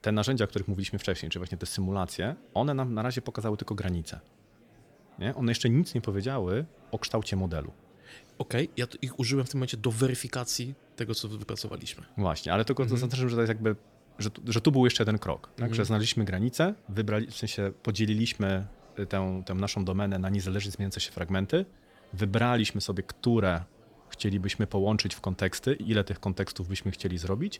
te narzędzia, o których mówiliśmy wcześniej, czy właśnie te symulacje, one nam na razie pokazały tylko granice. Nie? One jeszcze nic nie powiedziały o kształcie modelu. Okej, okay, ja to ich użyłem w tym momencie do weryfikacji tego, co wypracowaliśmy. Właśnie, ale tylko zaznaczam, to że to jest jakby... Że tu, że tu był jeszcze jeden krok. Mm-hmm. Tak, że znaleźliśmy granicę, w sensie podzieliliśmy tę, tę naszą domenę na niezależnie zmieniające się fragmenty, wybraliśmy sobie, które chcielibyśmy połączyć w konteksty, ile tych kontekstów byśmy chcieli zrobić,